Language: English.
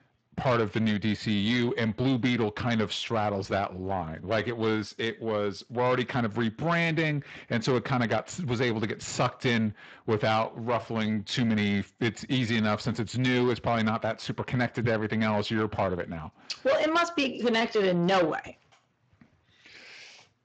Part of the new DCU and Blue Beetle kind of straddles that line. Like it was, it was, we're already kind of rebranding. And so it kind of got, was able to get sucked in without ruffling too many. It's easy enough since it's new. It's probably not that super connected to everything else. You're part of it now. Well, it must be connected in no way